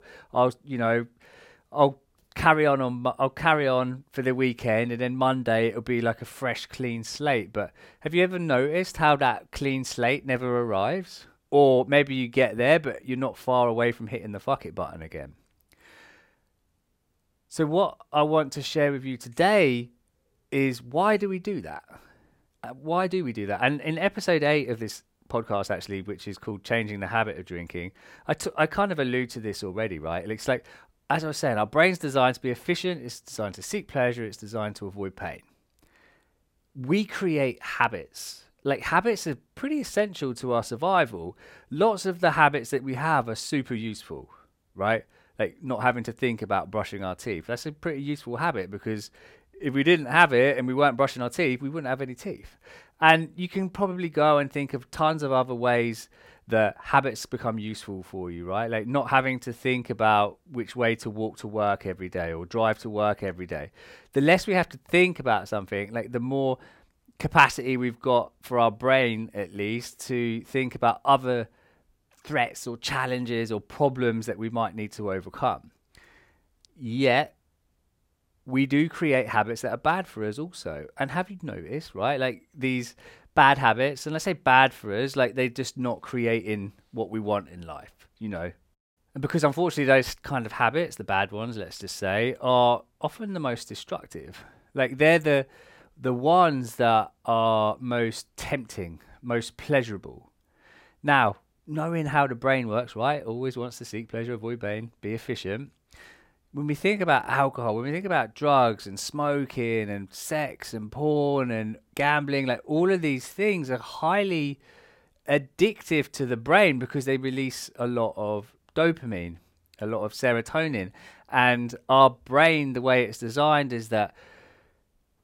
you know, I'll carry on on, I'll carry on for the weekend, and then Monday it'll be like a fresh, clean slate." But have you ever noticed how that clean slate never arrives, or maybe you get there, but you're not far away from hitting the fuck it button again? So, what I want to share with you today is why do we do that? why do we do that and in episode 8 of this podcast actually which is called changing the habit of drinking i t- I kind of allude to this already right it looks like as i was saying our brain's designed to be efficient it's designed to seek pleasure it's designed to avoid pain we create habits like habits are pretty essential to our survival lots of the habits that we have are super useful right like not having to think about brushing our teeth that's a pretty useful habit because if we didn't have it and we weren't brushing our teeth, we wouldn't have any teeth. And you can probably go and think of tons of other ways that habits become useful for you, right? Like not having to think about which way to walk to work every day or drive to work every day. The less we have to think about something, like the more capacity we've got for our brain, at least, to think about other threats or challenges or problems that we might need to overcome. Yet, we do create habits that are bad for us also. And have you noticed, right? Like these bad habits, and let's say bad for us, like they're just not creating what we want in life, you know? And because unfortunately those kind of habits, the bad ones, let's just say, are often the most destructive. Like they're the the ones that are most tempting, most pleasurable. Now, knowing how the brain works, right? Always wants to seek pleasure, avoid pain, be efficient. When we think about alcohol, when we think about drugs and smoking and sex and porn and gambling, like all of these things are highly addictive to the brain because they release a lot of dopamine, a lot of serotonin. And our brain, the way it's designed, is that